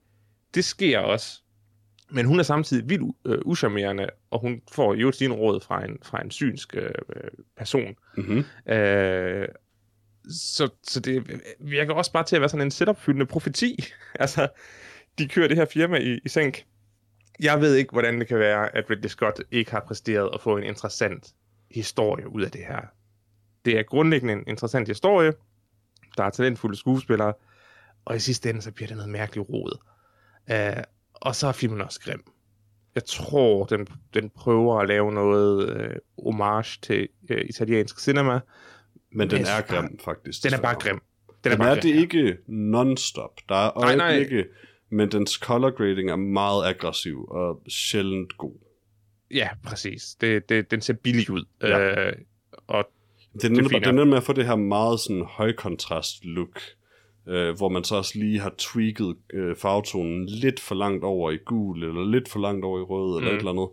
det sker også, men hun er samtidig vildt øh, usjarmerende, og hun får jo sin råd fra en, fra en synsk øh, person. Mm-hmm. Æh, så, så det virker også bare til at være sådan en setupfyldende profeti. altså, de kører det her firma i, i sænk. Jeg ved ikke, hvordan det kan være, at Ridley Scott ikke har præsteret at få en interessant historie ud af det her. Det er grundlæggende en interessant historie, der er talentfulde skuespillere, og i sidste ende, så bliver det noget mærkeligt roet. Uh, og så er filmen også grim. Jeg tror, den, den prøver at lave noget uh, homage til uh, italiensk cinema. Men det den er, er grim, faktisk. Den desværre. er bare grim. Den er, bare er grim, det ja. ikke non-stop? Der er øjeblik, nej, nej. Ikke, men dens color grading er meget aggressiv og sjældent god. Ja, præcis. Det, det, den ser billig ud. Ja. Uh, den er nødt det det med at få det her meget sådan højkontrast look. Uh, hvor man så også lige har tweaked uh, farvetonen lidt for langt over i gul, eller lidt for langt over i rød, mm. eller et eller andet.